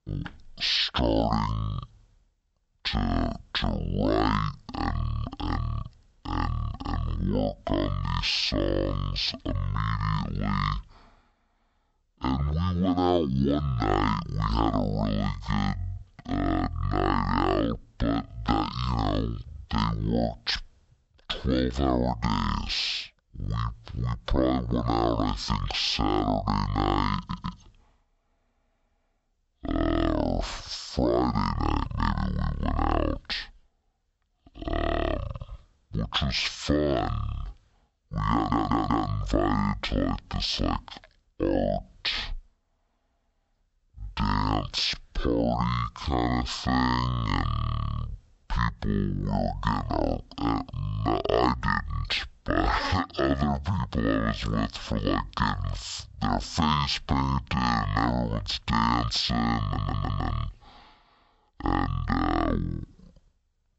w- starting to to write and, and and and work on these songs immediately. And we went out one night; we had a really good uh, night out. But that you know, they worked twelve-hour days. We we probably went out, I think Saturday night uh, or Friday night, maybe we went out, um, which was fun. We got invited to like this like art. Dance party kind of thing, and people we were getting our—I uh, no, didn't—but other people I was with were like getting their face painted and everyone's dancing and and uh,